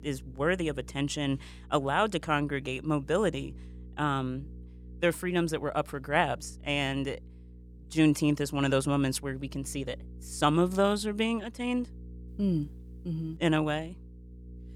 is worthy of attention allowed to congregate mobility um their freedoms that were up for grabs and juneteenth is one of those moments where we can see that some of those are being attained mm. mm-hmm. in a way